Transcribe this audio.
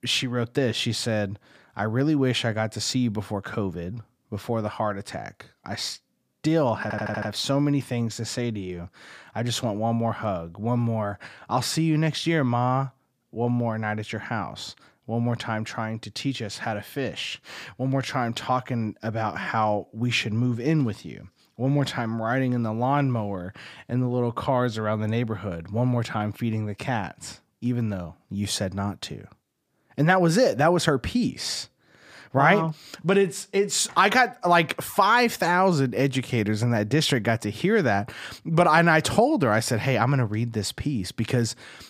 she wrote this. She said, "I really wish I got to see you before COVID, before the heart attack. I still have so many things to say to you. I just want one more hug, one more. I'll see you next year, ma. One more night at your house." One more time trying to teach us how to fish. One more time talking about how we should move in with you. One more time riding in the lawnmower and the little cars around the neighborhood. One more time feeding the cats. Even though you said not to. And that was it. That was her piece. Right? Well, but it's it's I got like five thousand educators in that district got to hear that. But I, and I told her, I said, hey, I'm gonna read this piece because